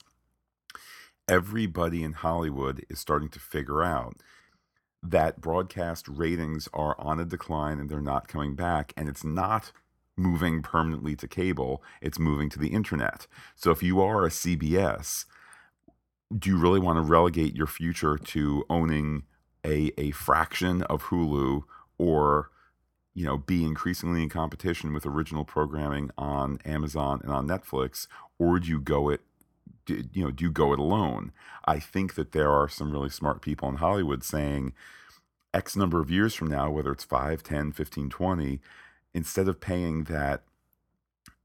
everybody in hollywood is starting to figure out that broadcast ratings are on a decline and they're not coming back and it's not moving permanently to cable it's moving to the internet so if you are a cbs do you really want to relegate your future to owning a a fraction of hulu or you know be increasingly in competition with original programming on amazon and on netflix or do you go it do, you know do you go it alone i think that there are some really smart people in hollywood saying x number of years from now whether it's 5 10 15 20 instead of paying that